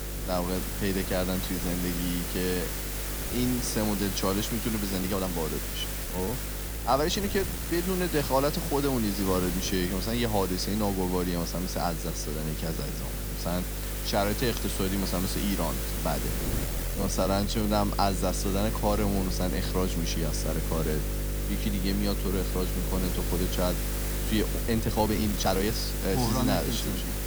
در واقع پیدا کردن توی زندگی که این سه مدل چالش میتونه به زندگی آدم وارد بشه خب اولش اینه که بدون دخالت خودمونیزی وارد میشه که مثلا یه حادثه ناگواریه مثلا مثل از دست دادن یکی از عزیزامون مثلا شرایط اقتصادی مثلا مثل ایران مثلا بده یا مثلا چه از دست دادن کارمون مثلا اخراج میشی از سر کارت یکی دیگه میاد تو رو اخراج میکنه تو خودت چت توی انتخاب این شرایط چیزی نداشته